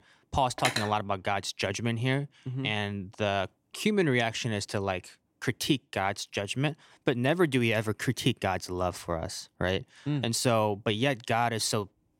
Paul's talking a lot about God's judgment here. Mm-hmm. And the human reaction is to like critique god's judgment but never do we ever critique god's love for us right mm. and so but yet god is so